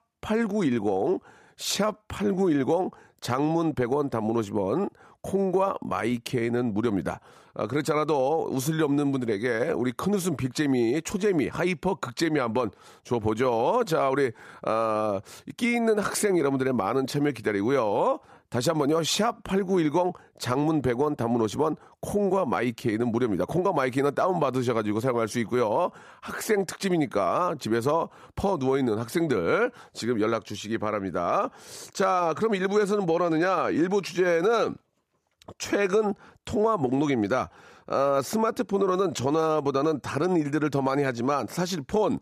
샵8910 장문 100원 단문 50원 콩과 마이케이는 무료입니다. 아, 그렇지 않아도 웃을 리 없는 분들에게 우리 큰 웃음 빅재미 초재미 하이퍼 극재미 한번 줘보죠. 자 우리 어, 끼 있는 학생 여러분들의 많은 참여 기다리고요. 다시 한 번요. 샵8910 장문 100원 단문 50원 콩과 마이케이는 무료입니다. 콩과 마이케이는 다운받으셔가지고 사용할 수 있고요. 학생 특집이니까 집에서 퍼 누워있는 학생들 지금 연락 주시기 바랍니다. 자, 그럼 일부에서는 뭐라느냐 일부 주제는 최근 통화 목록입니다. 어, 스마트폰으로는 전화보다는 다른 일들을 더 많이 하지만 사실 폰,